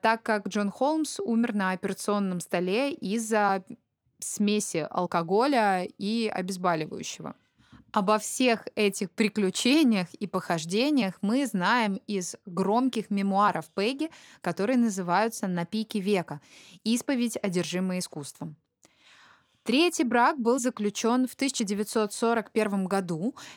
так как Джон Холмс умер на операционном столе из-за смеси алкоголя и обезболивающего. Обо всех этих приключениях и похождениях мы знаем из громких мемуаров Пегги, которые называются «На пике века» — «Исповедь, одержимая искусством». Третий брак был заключен в 1941 году.